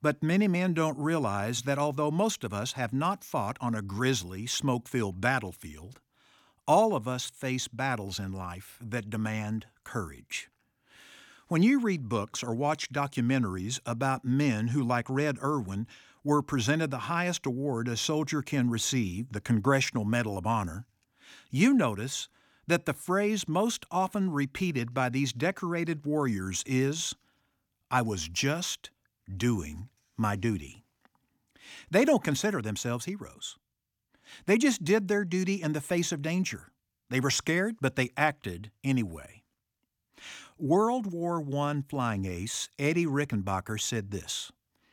But many men don't realize that although most of us have not fought on a grisly, smoke-filled battlefield, all of us face battles in life that demand courage. When you read books or watch documentaries about men who, like Red Irwin, were presented the highest award a soldier can receive, the Congressional Medal of Honor, you notice that the phrase most often repeated by these decorated warriors is, I was just doing my duty. They don't consider themselves heroes. They just did their duty in the face of danger. They were scared, but they acted anyway. World War I flying ace Eddie Rickenbacker said this,